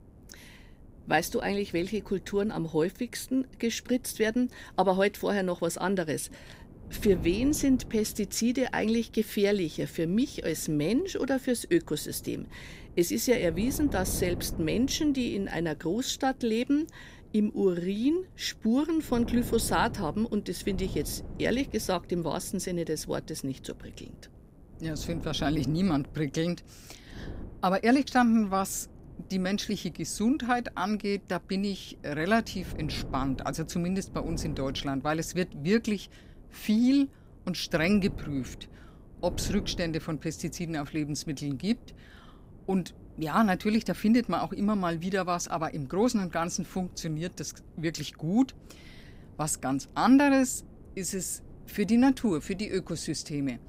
Weißt du eigentlich, welche Kulturen am häufigsten gespritzt werden? Aber heute vorher noch was anderes. Für wen sind Pestizide eigentlich gefährlicher? Für mich als Mensch oder fürs Ökosystem? Es ist ja erwiesen, dass selbst Menschen, die in einer Großstadt leben, im Urin Spuren von Glyphosat haben und das finde ich jetzt ehrlich gesagt im wahrsten Sinne des Wortes nicht so prickelnd. Ja, es findet wahrscheinlich niemand prickelnd. Aber ehrlich gestanden, was die menschliche Gesundheit angeht, da bin ich relativ entspannt, also zumindest bei uns in Deutschland, weil es wird wirklich viel und streng geprüft, ob es Rückstände von Pestiziden auf Lebensmitteln gibt. Und ja, natürlich, da findet man auch immer mal wieder was, aber im Großen und Ganzen funktioniert das wirklich gut. Was ganz anderes ist es für die Natur, für die Ökosysteme.